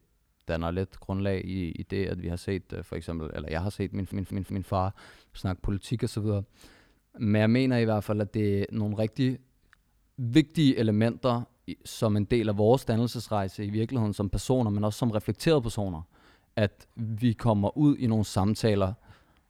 den er lidt grundlag i, i, det, at vi har set for eksempel, eller jeg har set min far snakke politik og så videre. Men jeg mener i hvert fald, at det er nogle rigtig vigtige elementer, som en del af vores dannelsesrejse i virkeligheden som personer, men også som reflekterede personer, at vi kommer ud i nogle samtaler,